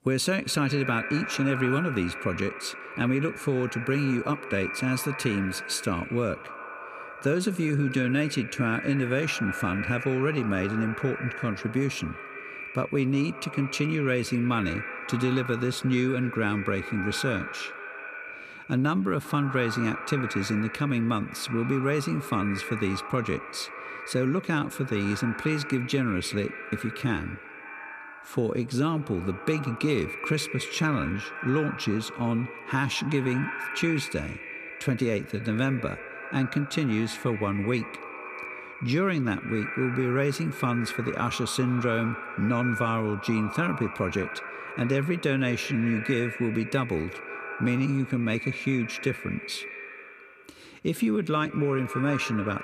we're so excited about each and every one of these projects and we look forward to bringing you updates as the teams start work those of you who donated to our innovation fund have already made an important contribution but we need to continue raising money to deliver this new and groundbreaking research a number of fundraising activities in the coming months will be raising funds for these projects so look out for these and please give generously if you can for example the big give christmas challenge launches on hash giving tuesday 28th of november and continues for one week during that week, we'll be raising funds for the Usher Syndrome Non-Viral Gene Therapy Project, and every donation you give will be doubled, meaning you can make a huge difference. If you would like more information about